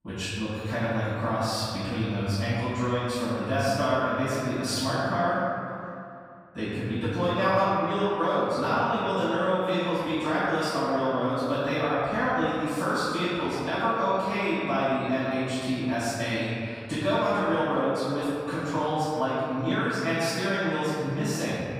which look kind of like a cross between those ankle droids from the Death Star and basically a smart car. They can be deployed now on real roads. Not only will the Neuro vehicles be driverless on real roads, but they are apparently the first vehicles ever okayed by the NHTSA to go onto real roads with controls like mirrors and steering wheels missing.